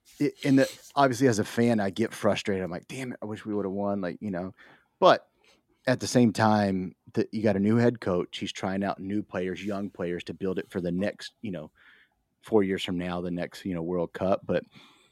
I, in the obviously as a fan, I get frustrated. I'm like, damn it, I wish we would have won. Like you know, but. At the same time that you got a new head coach, he's trying out new players, young players to build it for the next, you know, four years from now, the next, you know, World Cup. But